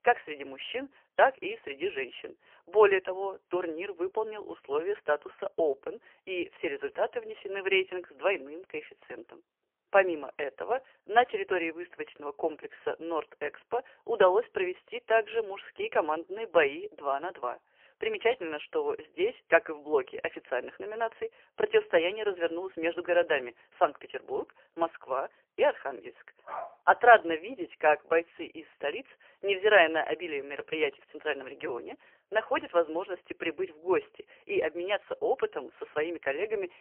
как среди мужчин, так и среди женщин. Более того, турнир выполнил условия статуса Open, и все результаты внесены в рейтинг с двойным коэффициентом. Помимо этого, на территории выставочного комплекса Nord Expo удалось провести также мужские командные бои 2 на 2. Примечательно, что здесь, как и в блоке официальных номинаций, противостояние развернулось между городами Санкт-Петербург, Москва и Архангельск. Отрадно видеть, как бойцы из столиц, невзирая на обилие мероприятий в центральном регионе, находят возможности прибыть в гости и обменяться опытом со своими коллегами